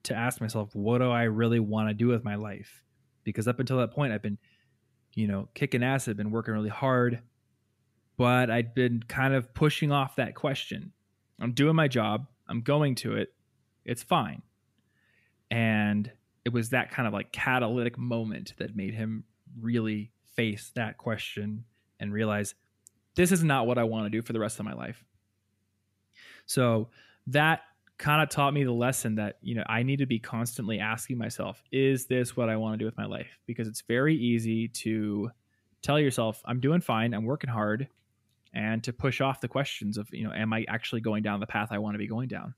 to ask myself, what do I really want to do with my life? Because up until that point, I've been, you know, kicking ass, I've been working really hard, but I'd been kind of pushing off that question I'm doing my job, I'm going to it, it's fine. And it was that kind of like catalytic moment that made him really face that question. And realize this is not what I want to do for the rest of my life. So that kind of taught me the lesson that, you know, I need to be constantly asking myself, is this what I want to do with my life? Because it's very easy to tell yourself, I'm doing fine, I'm working hard, and to push off the questions of, you know, am I actually going down the path I want to be going down?